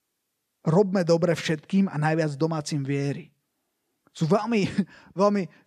robme dobre všetkým a najviac domácim viery. Sú veľmi, veľmi,